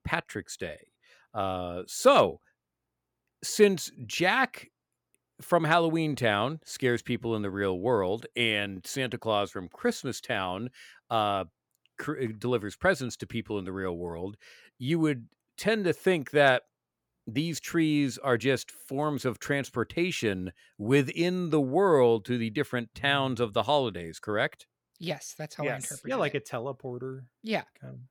Patrick's Day. Uh, so since Jack... From Halloween Town scares people in the real world, and Santa Claus from Christmas Town uh, cr- delivers presents to people in the real world. You would tend to think that these trees are just forms of transportation within the world to the different towns of the holidays. Correct? Yes, that's how yes. I interpret. Yeah, like a teleporter. Yeah. Would kind